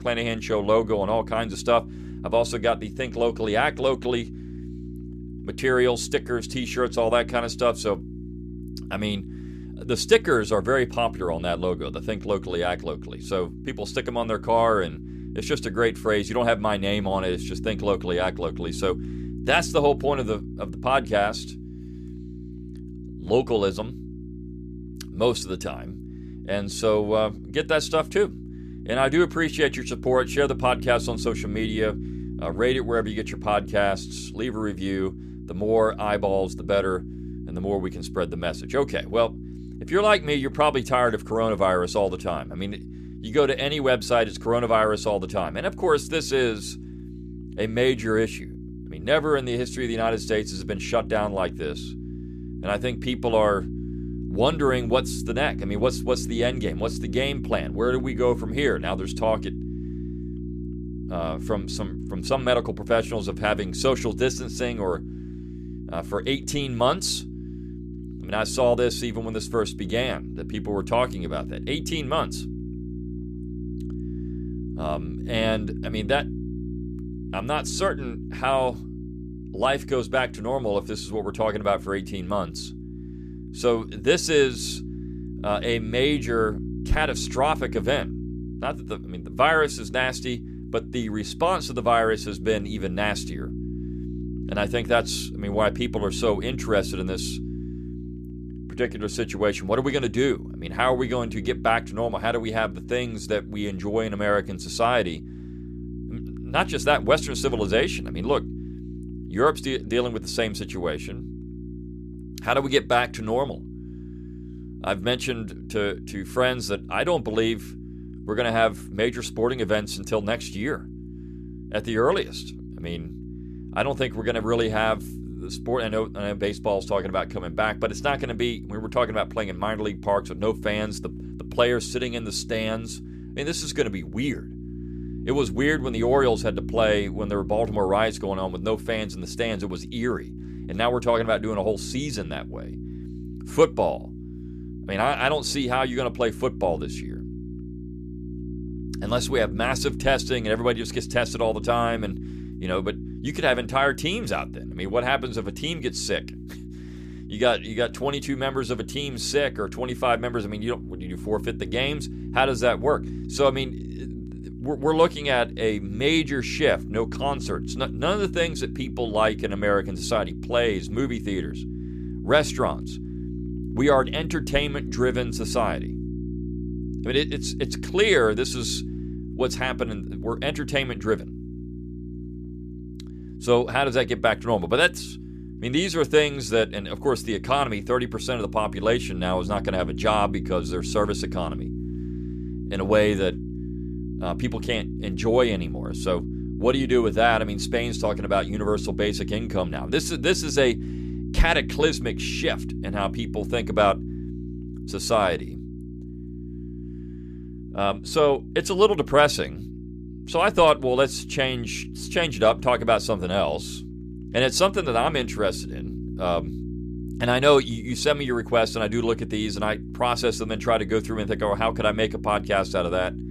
Show logo and all kinds of stuff. I've also got the Think Locally, Act Locally materials, stickers, t shirts, all that kind of stuff. So, I mean, the stickers are very popular on that logo, the Think Locally, Act Locally. So people stick them on their car and. It's just a great phrase. You don't have my name on it. It's just think locally, act locally. So, that's the whole point of the of the podcast, localism. Most of the time, and so uh, get that stuff too. And I do appreciate your support. Share the podcast on social media, uh, rate it wherever you get your podcasts, leave a review. The more eyeballs, the better, and the more we can spread the message. Okay. Well, if you're like me, you're probably tired of coronavirus all the time. I mean. You go to any website it's coronavirus all the time and of course this is a major issue I mean never in the history of the United States has it been shut down like this and I think people are wondering what's the neck I mean what's what's the end game what's the game plan where do we go from here now there's talk at, uh, from some from some medical professionals of having social distancing or uh, for 18 months I mean I saw this even when this first began that people were talking about that 18 months. Um, and I mean that I'm not certain how life goes back to normal if this is what we're talking about for 18 months. So this is uh, a major catastrophic event. Not that the, I mean the virus is nasty, but the response to the virus has been even nastier. And I think that's I mean why people are so interested in this particular situation what are we going to do i mean how are we going to get back to normal how do we have the things that we enjoy in american society not just that western civilization i mean look europe's de- dealing with the same situation how do we get back to normal i've mentioned to to friends that i don't believe we're going to have major sporting events until next year at the earliest i mean I don't think we're going to really have the sport. I know, I know baseball is talking about coming back, but it's not going to be. We were talking about playing in minor league parks with no fans. the The players sitting in the stands. I mean, this is going to be weird. It was weird when the Orioles had to play when there were Baltimore riots going on with no fans in the stands. It was eerie, and now we're talking about doing a whole season that way. Football. I mean, I, I don't see how you're going to play football this year, unless we have massive testing and everybody just gets tested all the time and. You know, but you could have entire teams out then. I mean, what happens if a team gets sick? you got you got twenty-two members of a team sick, or twenty-five members. I mean, you do you forfeit the games? How does that work? So I mean, we're we're looking at a major shift. No concerts. No, none of the things that people like in American society: plays, movie theaters, restaurants. We are an entertainment-driven society. I mean, it, it's it's clear this is what's happening. We're entertainment-driven. So how does that get back to normal? But that's, I mean, these are things that, and of course, the economy. Thirty percent of the population now is not going to have a job because their service economy, in a way that uh, people can't enjoy anymore. So what do you do with that? I mean, Spain's talking about universal basic income now. This is this is a cataclysmic shift in how people think about society. Um, so it's a little depressing. So I thought, well, let's change let's change it up. And talk about something else, and it's something that I'm interested in. Um, and I know you, you send me your requests, and I do look at these and I process them and try to go through and think, oh, how could I make a podcast out of that?